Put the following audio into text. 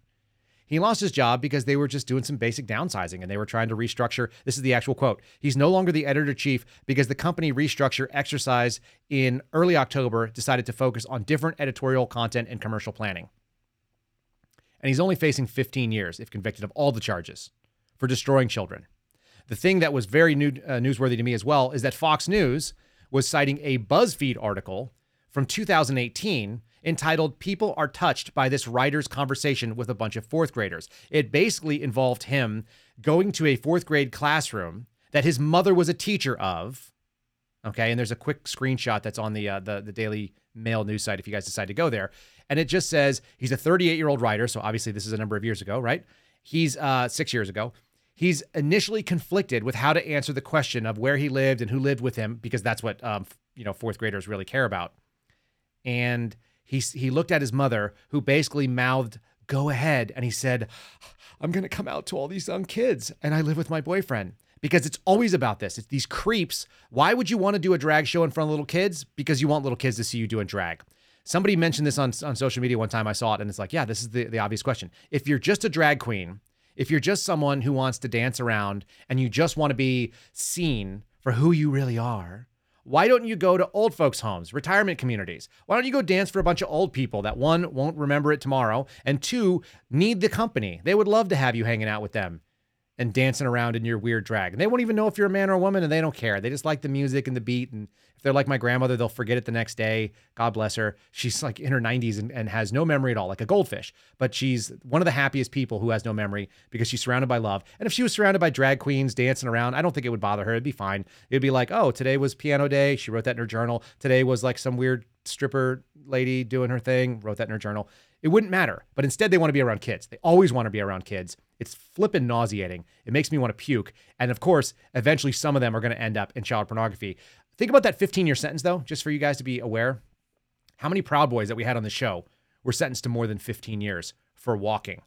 He lost his job because they were just doing some basic downsizing and they were trying to restructure. This is the actual quote. He's no longer the editor chief because the company restructure exercise in early October decided to focus on different editorial content and commercial planning. And he's only facing 15 years if convicted of all the charges for destroying children. The thing that was very newsworthy to me as well is that Fox News was citing a BuzzFeed article from 2018. Entitled "People Are Touched by This Writer's Conversation with a bunch of Fourth Graders," it basically involved him going to a fourth grade classroom that his mother was a teacher of. Okay, and there's a quick screenshot that's on the uh, the, the Daily Mail news site if you guys decide to go there, and it just says he's a 38 year old writer. So obviously this is a number of years ago, right? He's uh six years ago. He's initially conflicted with how to answer the question of where he lived and who lived with him because that's what um, you know fourth graders really care about, and. He, he looked at his mother, who basically mouthed, Go ahead. And he said, I'm going to come out to all these young kids and I live with my boyfriend. Because it's always about this. It's these creeps. Why would you want to do a drag show in front of little kids? Because you want little kids to see you doing drag. Somebody mentioned this on, on social media one time. I saw it and it's like, Yeah, this is the, the obvious question. If you're just a drag queen, if you're just someone who wants to dance around and you just want to be seen for who you really are. Why don't you go to old folks' homes, retirement communities? Why don't you go dance for a bunch of old people that, one, won't remember it tomorrow, and two, need the company? They would love to have you hanging out with them and dancing around in your weird drag. And they won't even know if you're a man or a woman, and they don't care. They just like the music and the beat and. They're like my grandmother, they'll forget it the next day. God bless her. She's like in her 90s and, and has no memory at all, like a goldfish. But she's one of the happiest people who has no memory because she's surrounded by love. And if she was surrounded by drag queens dancing around, I don't think it would bother her. It'd be fine. It'd be like, oh, today was piano day. She wrote that in her journal. Today was like some weird stripper lady doing her thing, wrote that in her journal. It wouldn't matter. But instead, they want to be around kids. They always want to be around kids. It's flipping nauseating. It makes me want to puke. And of course, eventually, some of them are going to end up in child pornography. Think about that 15-year sentence though, just for you guys to be aware, how many Proud Boys that we had on the show were sentenced to more than 15 years for walking?